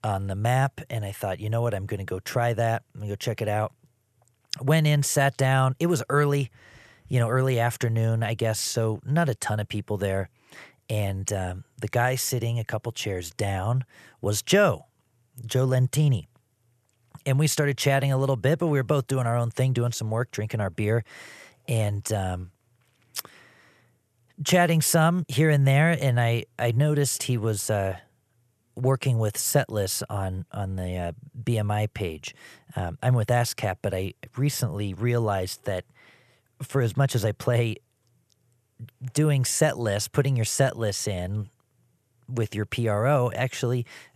on the map and I thought, you know what, I'm gonna go try that. Let me go check it out. Went in, sat down. It was early, you know, early afternoon, I guess, so not a ton of people there. And um, the guy sitting a couple chairs down was Joe, Joe Lentini. And we started chatting a little bit, but we were both doing our own thing, doing some work, drinking our beer, and um, chatting some here and there. And I, I noticed he was uh, working with Setless on, on the uh, BMI page. Um, I'm with ASCAP, but I recently realized that for as much as I play, Doing set lists, putting your set lists in with your PRO actually,